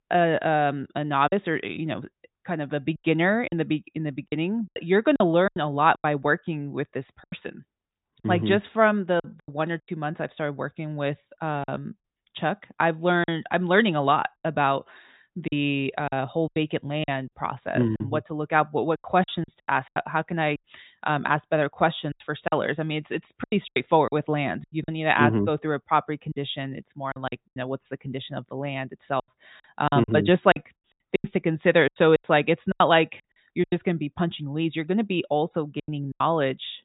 a, um, a novice or you know, kind of a beginner in the be- in the beginning, but you're gonna learn a lot by working with this person. Like mm-hmm. just from the the one or two months I've started working with um Chuck, I've learned I'm learning a lot about the uh, whole vacant land process mm-hmm. and what to look out, what what questions to ask. How, how can I um, ask better questions for sellers? I mean, it's it's pretty straightforward with land. You don't need to ask mm-hmm. go through a property condition. It's more like you know what's the condition of the land itself. Um, mm-hmm. But just like things to consider, so it's like it's not like you're just going to be punching leads. You're going to be also gaining knowledge.